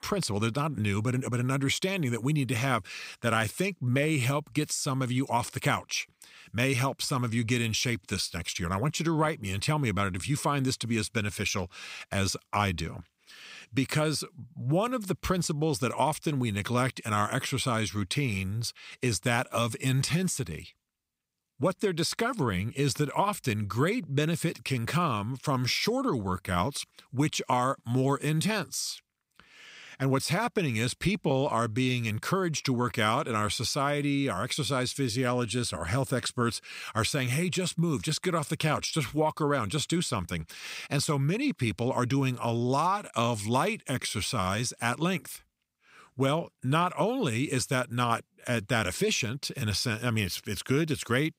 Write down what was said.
principle that's not new, but an, but an understanding that we need to have that I think may help get some of you off the couch, may help some of you get in shape this next year. And I want you to write me and tell me about it if you find this to be as beneficial as I do. Because one of the principles that often we neglect in our exercise routines is that of intensity. What they're discovering is that often great benefit can come from shorter workouts, which are more intense and what's happening is people are being encouraged to work out and our society our exercise physiologists our health experts are saying hey just move just get off the couch just walk around just do something and so many people are doing a lot of light exercise at length well not only is that not at that efficient in a sense i mean it's, it's good it's great